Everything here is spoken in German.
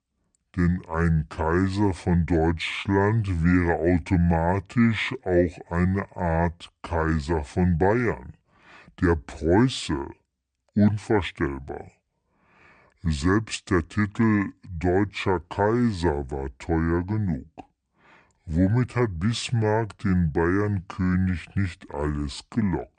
Denn ein Kaiser von Deutschland wäre automatisch auch eine Art Kaiser von Bayern. Der Preuße, unvorstellbar. Selbst der Titel Deutscher Kaiser war teuer genug. Womit hat Bismarck den Bayernkönig nicht alles